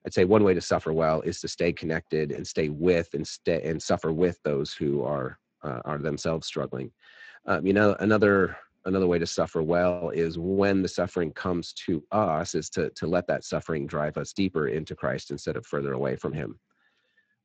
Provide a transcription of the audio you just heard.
I'd say one way to suffer well is to stay connected and stay with and stay and suffer with those who are uh, are themselves struggling. Um, you know, another another way to suffer well is when the suffering comes to us is to to let that suffering drive us deeper into Christ instead of further away from Him